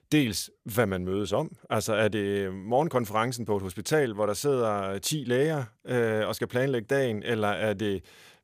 dels, hvad man mødes om. Altså er det morgenkonferencen på et hospital, hvor der sidder 10 læger øh, og skal planlægge dagen, eller er det,